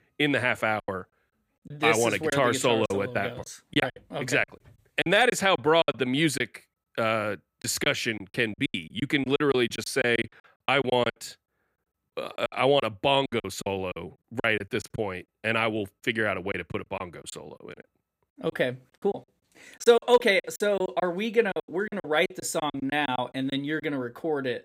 in the half hour this I want a guitar, guitar solo, solo at that point. Yeah, right. okay. exactly. And that is how broad the music uh, discussion can be. You can literally just say I want uh, I want a bongo solo right at this point, and I will figure out a way to put a bongo solo in it. Okay, cool. So, okay, so are we gonna we're gonna write the song now, and then you're gonna record it?